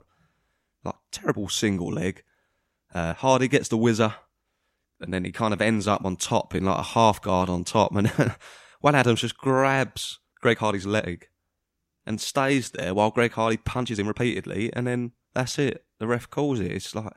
like, terrible single leg. Uh, Hardy gets the whizzer, and then he kind of ends up on top, in, like, half guard on top. And Wade Adams just grabs Greg Hardy's leg and stays there while Greg Hardy punches him repeatedly. And then that's it. The ref calls it. It's like,